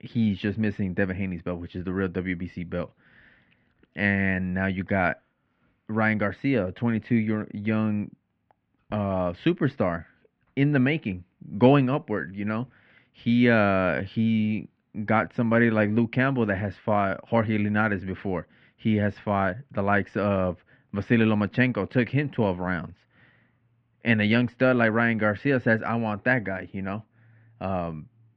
He's just missing Devin Haney's belt, which is the real WBC belt. And now you got Ryan Garcia, a 22 year young uh, superstar in the making, going upward. You know, he uh, he got somebody like Luke Campbell that has fought Jorge Linares before. He has fought the likes of Vasily Lomachenko, took him 12 rounds. And a young stud like Ryan Garcia says, I want that guy, you know. Um,